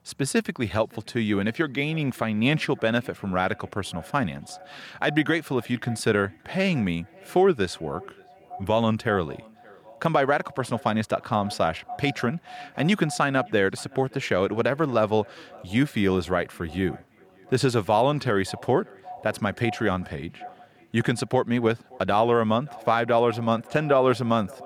specifically helpful to you and if you're gaining financial benefit from radical personal finance, I'd be grateful if you'd consider paying me for this work voluntarily. Come by radicalpersonalfinance.com slash patron and you can sign up there to support the show at whatever level you feel is right for you. This is a voluntary support. That's my Patreon page. You can support me with a dollar a month, five dollars a month, ten dollars a month,